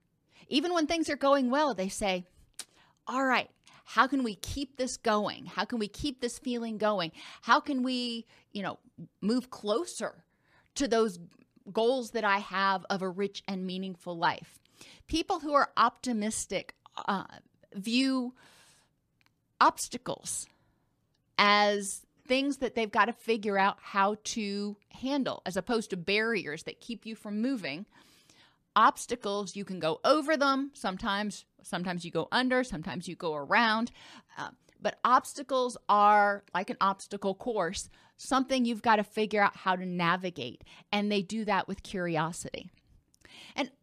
even when things are going well they say all right how can we keep this going how can we keep this feeling going how can we you know move closer to those goals that i have of a rich and meaningful life people who are optimistic uh, view Obstacles as things that they've got to figure out how to handle, as opposed to barriers that keep you from moving. Obstacles, you can go over them sometimes, sometimes you go under, sometimes you go around. Uh, but obstacles are like an obstacle course, something you've got to figure out how to navigate. And they do that with curiosity. And